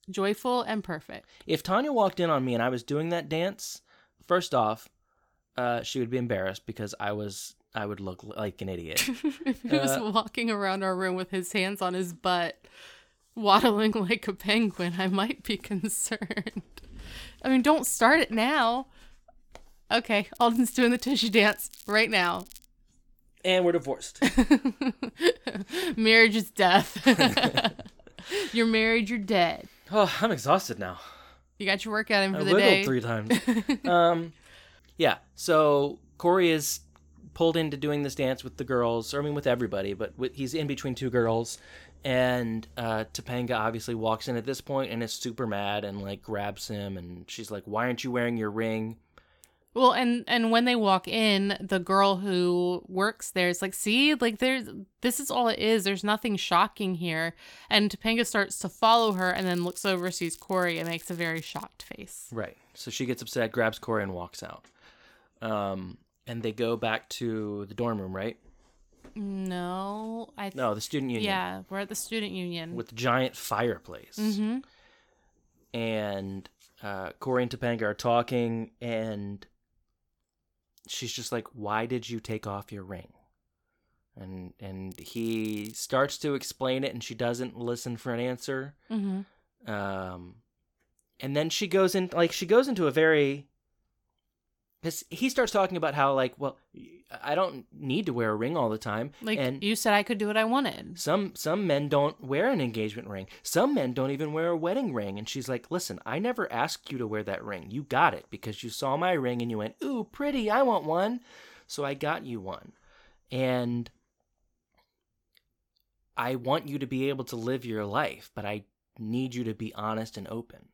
Joyful and perfect. if Tanya walked in on me and I was doing that dance, first off, uh, she would be embarrassed because I was I would look like an idiot if uh, he was walking around our room with his hands on his butt, waddling like a penguin, I might be concerned. I mean, don't start it now. okay, Alden's doing the tissue dance right now and we're divorced. Marriage is death. You're married. You're dead. Oh, I'm exhausted now. You got your workout in for I the day. I three times. um, yeah. So Corey is pulled into doing this dance with the girls. Or I mean, with everybody, but he's in between two girls. And uh, Topanga obviously walks in at this point and is super mad and like grabs him and she's like, "Why aren't you wearing your ring?" Well, and and when they walk in, the girl who works there's like, see, like there's this is all it is. There's nothing shocking here. And Topanga starts to follow her and then looks over, sees Corey, and makes a very shocked face. Right. So she gets upset, grabs Corey, and walks out. Um and they go back to the dorm room, right? No. I th- No, the student union. Yeah, we're at the student union. With giant fireplace. Mm-hmm. And uh Corey and Topanga are talking and She's just like, "Why did you take off your ring and And he starts to explain it, and she doesn't listen for an answer mm-hmm. um, and then she goes in like she goes into a very this, he starts talking about how, like, well, I don't need to wear a ring all the time. Like, and you said I could do what I wanted. Some, some men don't wear an engagement ring, some men don't even wear a wedding ring. And she's like, listen, I never asked you to wear that ring. You got it because you saw my ring and you went, ooh, pretty. I want one. So I got you one. And I want you to be able to live your life, but I need you to be honest and open.